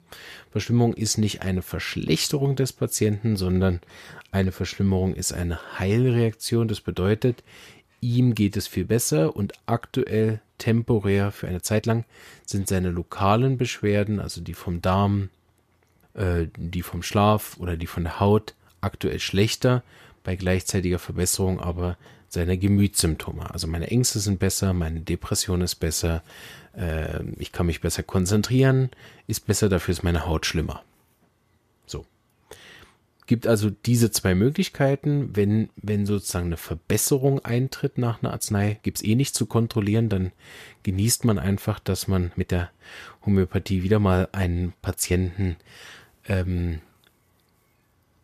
Verschlimmerung ist nicht eine Verschlechterung des Patienten, sondern eine Verschlimmerung ist eine Heilreaktion. Das bedeutet, ihm geht es viel besser und aktuell, temporär, für eine Zeit lang sind seine lokalen Beschwerden, also die vom Darm, die vom Schlaf oder die von der Haut, aktuell schlechter bei gleichzeitiger Verbesserung aber seine Gemütssymptome also meine Ängste sind besser meine Depression ist besser äh, ich kann mich besser konzentrieren ist besser dafür ist meine Haut schlimmer so gibt also diese zwei Möglichkeiten wenn wenn sozusagen eine Verbesserung eintritt nach einer Arznei gibt es eh nicht zu kontrollieren dann genießt man einfach dass man mit der Homöopathie wieder mal einen Patienten ähm,